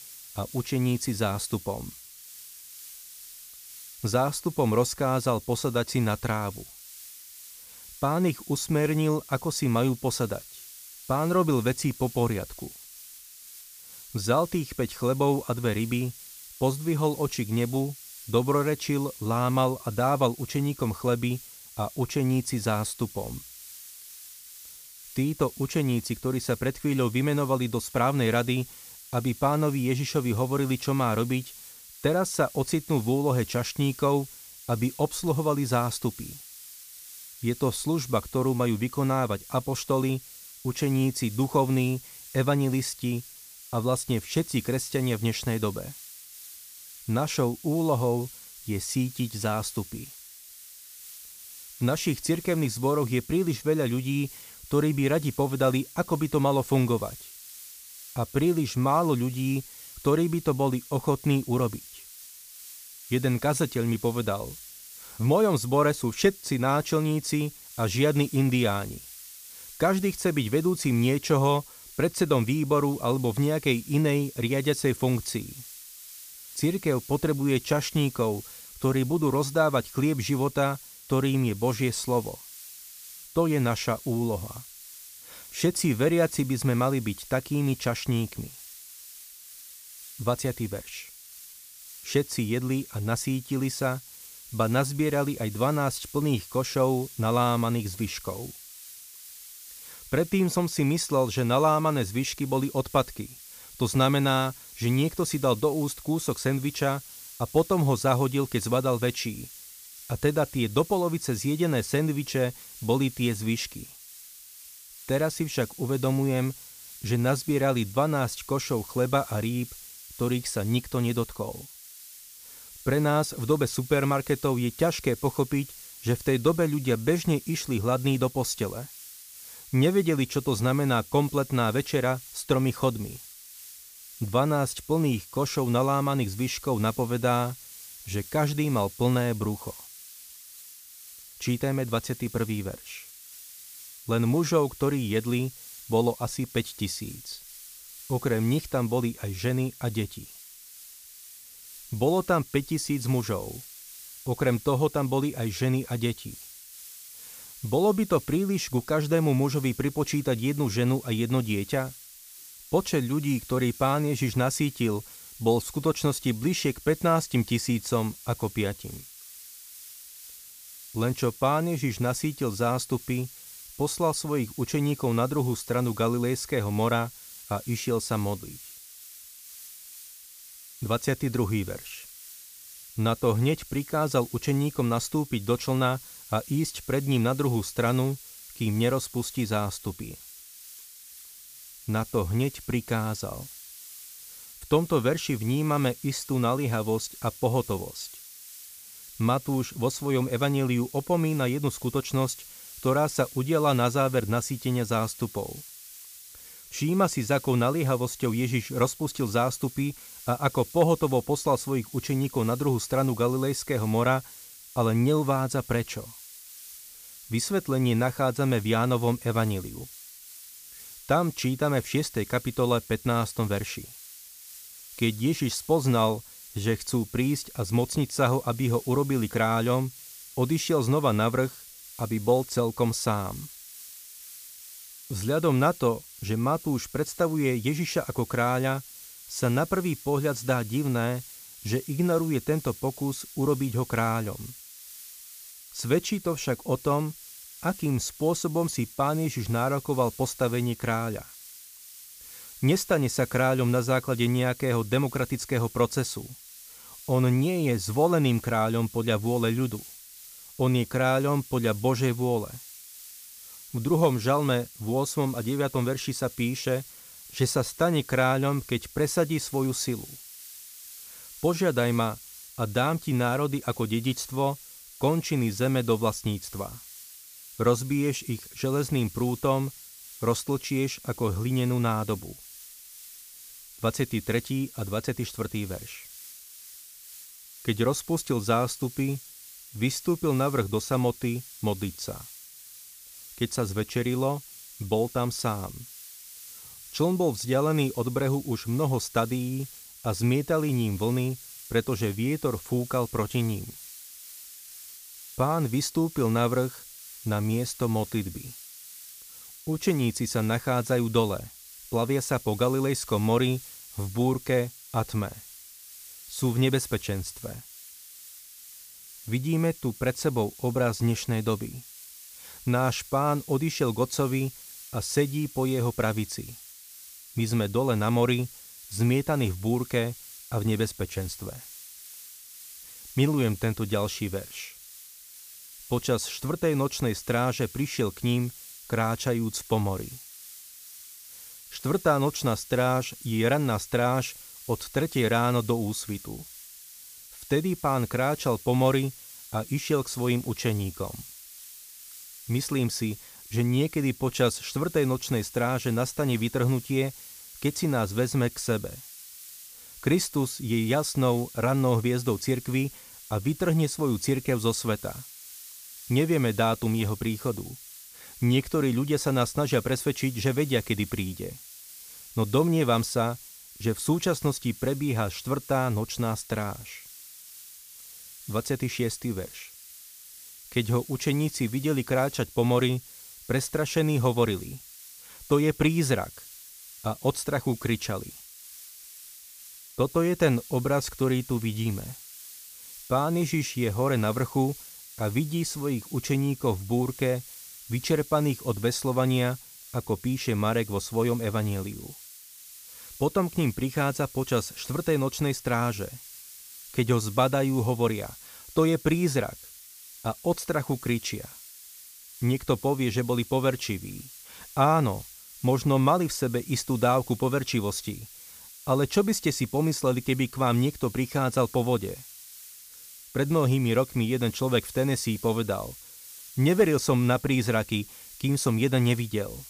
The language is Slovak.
a učeníci zástupom. Zástupom rozkázal posadať si na trávu. Pán ich usmernil, ako si majú posadať. Pán robil veci po poriadku. Vzal tých 5 chlebov a dve ryby, pozdvihol oči k nebu, dobrorečil, lámal a dával učeníkom chleby a učeníci zástupom. Títo učeníci, ktorí sa pred chvíľou vymenovali do správnej rady, aby pánovi Ježišovi hovorili, čo má robiť, teraz sa ocitnú v úlohe čašníkov, aby obsluhovali zástupy. Je to služba, ktorú majú vykonávať apoštoly učeníci duchovní, evanilisti a vlastne všetci kresťania v dnešnej dobe. Našou úlohou je sítiť zástupy. V našich cirkevných zboroch je príliš veľa ľudí, ktorí by radi povedali, ako by to malo fungovať, a príliš málo ľudí, ktorí by to boli ochotní urobiť. Jeden kazateľ mi povedal: V mojom zbore sú všetci náčelníci a žiadni indiáni každý chce byť vedúcim niečoho, predsedom výboru alebo v nejakej inej riadiacej funkcii. Církev potrebuje čašníkov, ktorí budú rozdávať chlieb života, ktorým je Božie slovo. To je naša úloha. Všetci veriaci by sme mali byť takými čašníkmi. 20. verš Všetci jedli a nasítili sa, ba nazbierali aj 12 plných košov nalámaných zvyškov. Predtým som si myslel, že nalámané zvyšky boli odpadky. To znamená, že niekto si dal do úst kúsok sendviča a potom ho zahodil, keď zvadal väčší, a teda tie do polovice zjedené sendviče boli tie zvyšky. Teraz si však uvedomujem, že nazbierali 12 košov chleba a rýb, ktorých sa nikto nedotkol. Pre nás v dobe supermarketov je ťažké pochopiť, že v tej dobe ľudia bežne išli hladní do postele. Nevedeli, čo to znamená kompletná večera s tromi chodmi. Dvanásť plných košov nalámaných zvyškov napovedá, že každý mal plné brúcho. Čítame 21. verš. Len mužov, ktorí jedli, bolo asi 5000. Okrem nich tam boli aj ženy a deti. Bolo tam 5000 mužov, okrem toho tam boli aj ženy a deti. Bolo by to príliš ku každému mužovi pripočítať jednu ženu a jedno dieťa? Počet ľudí, ktorý pán Ježiš nasítil, bol v skutočnosti bližšie k 15 tisícom ako 5. Len čo pán Ježiš nasítil zástupy, poslal svojich učeníkov na druhú stranu Galilejského mora a išiel sa modliť. 22. verš na to hneď prikázal učeníkom nastúpiť do člna a ísť pred ním na druhú stranu, kým nerozpustí zástupy. Na to hneď prikázal. V tomto verši vnímame istú nalihavosť a pohotovosť. Matúš vo svojom evaníliu opomína jednu skutočnosť, ktorá sa udiela na záver nasýtenia zástupov. Všíma si, s akou naliehavosťou Ježiš rozpustil zástupy a ako pohotovo poslal svojich učeníkov na druhú stranu Galilejského mora, ale neuvádza prečo. Vysvetlenie nachádzame v Jánovom evaníliu. Tam čítame v 6. kapitole 15. verši. Keď Ježiš spoznal, že chcú prísť a zmocniť sa ho, aby ho urobili kráľom, odišiel znova na vrch, aby bol celkom sám. Vzhľadom na to, že Matúš predstavuje Ježiša ako kráľa, sa na prvý pohľad zdá divné, že ignoruje tento pokus urobiť ho kráľom. Svedčí to však o tom, akým spôsobom si pán Ježiš nárokoval postavenie kráľa. Nestane sa kráľom na základe nejakého demokratického procesu. On nie je zvoleným kráľom podľa vôle ľudu. On je kráľom podľa Božej vôle. V druhom žalme v 8. a 9. verši sa píše, že sa stane kráľom, keď presadí svoju silu. Požiadaj ma a dám ti národy ako dedictvo, končiny zeme do vlastníctva. Rozbiješ ich železným prútom, roztlčieš ako hlinenú nádobu. 23. a 24. verš Keď rozpustil zástupy, vystúpil navrh do samoty modlica. Sa keď sa zvečerilo, bol tam sám. Čln bol vzdialený od brehu už mnoho stadí a zmietali ním vlny, pretože vietor fúkal proti ním. Pán vystúpil na vrch na miesto modlitby. Učeníci sa nachádzajú dole, plavia sa po Galilejskom mori v búrke a tme. Sú v nebezpečenstve. Vidíme tu pred sebou obraz dnešnej doby náš pán odišiel gocovi a sedí po jeho pravici. My sme dole na mori, zmietaní v búrke a v nebezpečenstve. Milujem tento ďalší verš. Počas štvrtej nočnej stráže prišiel k ním, kráčajúc po mori. Štvrtá nočná stráž je ranná stráž od tretej ráno do úsvitu. Vtedy pán kráčal po mori a išiel k svojim učeníkom. Myslím si, že niekedy počas štvrtej nočnej stráže nastane vytrhnutie, keď si nás vezme k sebe. Kristus je jasnou rannou hviezdou cirkvy a vytrhne svoju cirkev zo sveta. Nevieme dátum jeho príchodu. Niektorí ľudia sa nás snažia presvedčiť, že vedia, kedy príde. No domnievam sa, že v súčasnosti prebieha štvrtá nočná stráž. 26. verš keď ho učeníci videli kráčať po mori, prestrašení hovorili, to je prízrak a od strachu kričali. Toto je ten obraz, ktorý tu vidíme. Pán Ježiš je hore na vrchu a vidí svojich učeníkov v búrke, vyčerpaných od veslovania, ako píše Marek vo svojom evaníliu. Potom k ním prichádza počas štvrtej nočnej stráže. Keď ho zbadajú, hovoria, to je prízrak, a od strachu kričia. Niekto povie, že boli poverčiví. Áno, možno mali v sebe istú dávku poverčivosti, ale čo by ste si pomysleli, keby k vám niekto prichádzal po vode? Pred mnohými rokmi jeden človek v Tennessee povedal, neveril som na prízraky, kým som jeden nevidel.